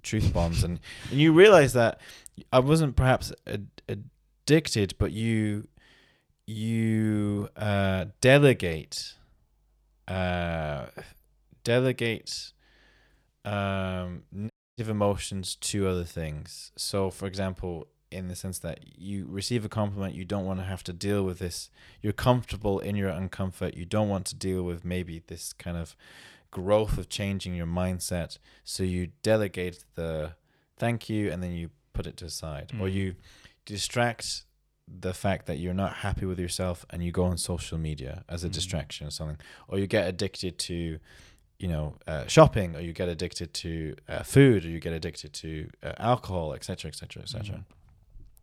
truth bombs and, and you realize that i wasn't perhaps ad- addicted but you you uh delegate, uh, delegate um, negative emotions to other things so for example in the sense that you receive a compliment, you don't want to have to deal with this. You're comfortable in your uncomfort. You don't want to deal with maybe this kind of growth of changing your mindset. So you delegate the thank you, and then you put it to side, mm. or you distract the fact that you're not happy with yourself, and you go on social media as a mm. distraction or something, or you get addicted to, you know, uh, shopping, or you get addicted to uh, food, or you get addicted to uh, alcohol, etc., etc., etc.